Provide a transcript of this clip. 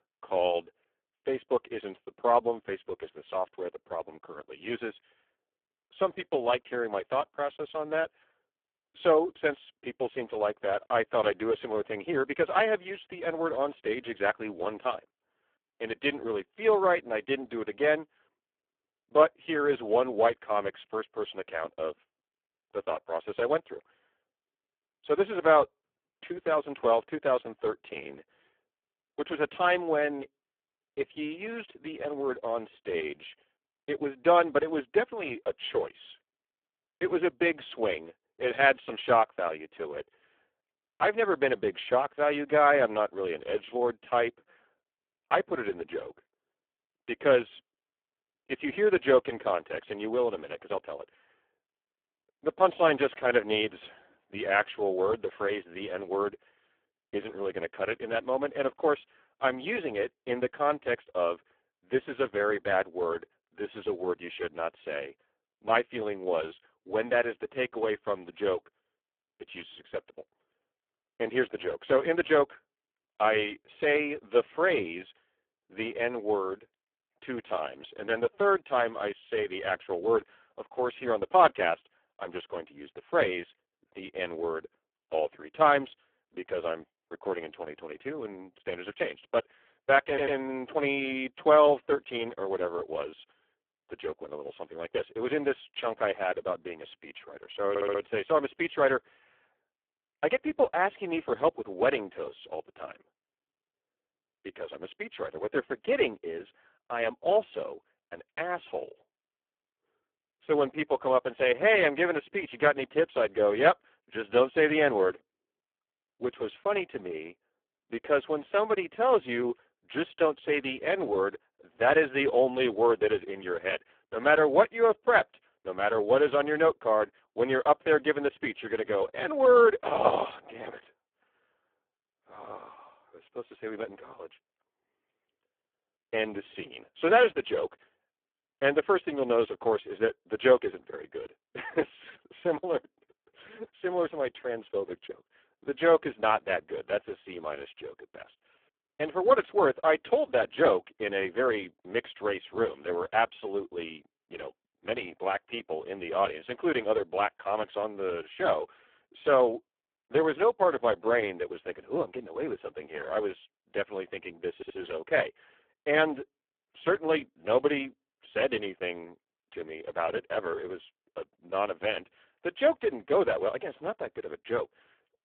called Facebook Isn't the Problem. Facebook is the software the problem currently uses. Some people liked hearing my thought process on that. So, since people seem to like that, I thought I'd do a similar thing here because I have used the N word on stage exactly one time and it didn't really feel right and I didn't do it again but here is one white comics first person account of the thought process i went through so this is about 2012 2013 which was a time when if you used the n-word on stage it was done but it was definitely a choice it was a big swing it had some shock value to it i've never been a big shock value guy i'm not really an edge lord type i put it in the joke because if you hear the joke in context, and you will in a minute, because I'll tell it, the punchline just kind of needs the actual word. The phrase, the N word, isn't really going to cut it in that moment. And of course, I'm using it in the context of this is a very bad word. This is a word you should not say. My feeling was when that is the takeaway from the joke, it's used as acceptable. And here's the joke. So in the joke, I say the phrase, the N word. Two times. And then the third time I say the actual word, of course, here on the podcast, I'm just going to use the phrase, the N word, all three times because I'm recording in 2022 and standards have changed. But back in 2012, 13, or whatever it was, the joke went a little something like this. It was in this chunk I had about being a speechwriter. So I would say, So I'm a speechwriter. I get people asking me for help with wedding toasts all the time because I'm a speechwriter. What they're forgetting is, I am also an asshole. So, when people come up and say, Hey, I'm giving a speech. You got any tips? I'd go, Yep, just don't say the N word. Which was funny to me because when somebody tells you, Just don't say the N word, that is the only word that is in your head. No matter what you have prepped, no matter what is on your note card, when you're up there giving the speech, you're going to go, N word. Oh, damn it. Oh, I was supposed to say we met in college end the scene so that is the joke and the first thing you'll notice of course is that the joke isn't very good it's similar similar to my transphobic joke the joke is not that good that's a c minus joke at best. and for what it's worth i told that joke in a very mixed race room there were absolutely you know many black people in the audience including other black comics on the show so there was no part of my brain that was thinking oh i'm getting away with something here i was definitely thinking this is okay. And certainly nobody said anything to me about it ever. It was a non event. The joke didn't go that well. Again, it's not that good of a joke.